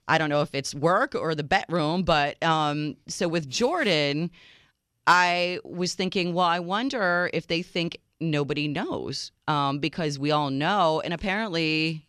I don't know if it's work or the bedroom, but um, so with Jordan, I was thinking, well, I wonder if they think nobody knows um, because we all know. And apparently,